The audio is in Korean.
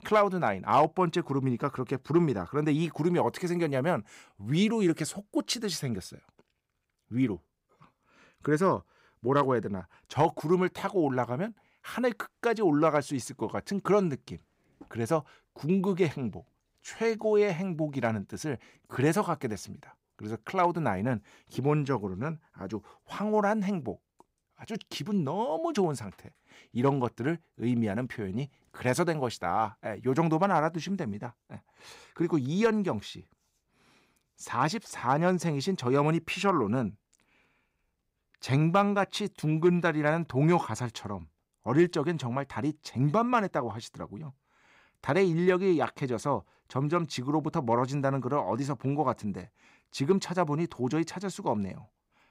클라우드 9, 아홉 번째 구름이니까 그렇게 부릅니다. 그런데 이 구름이 어떻게 생겼냐면 위로 이렇게 솟구치듯이 생겼어요. 위로. 그래서 뭐라고 해야 되나? 저 구름을 타고 올라가면 하늘 끝까지 올라갈 수 있을 것 같은 그런 느낌. 그래서 궁극의 행복, 최고의 행복이라는 뜻을 그래서 갖게 됐습니다. 그래서 클라우드 9은 기본적으로는 아주 황홀한 행복. 아주 기분 너무 좋은 상태. 이런 것들을 의미하는 표현이 그래서 된 것이다. 이 정도만 알아두시면 됩니다. 그리고 이현경 씨. 44년생이신 저희 어머니 피셜로는 쟁반같이 둥근 달이라는 동요 가사처럼 어릴 적엔 정말 달이 쟁반만 했다고 하시더라고요. 달의 인력이 약해져서 점점 지구로부터 멀어진다는 글을 어디서 본것 같은데 지금 찾아보니 도저히 찾을 수가 없네요.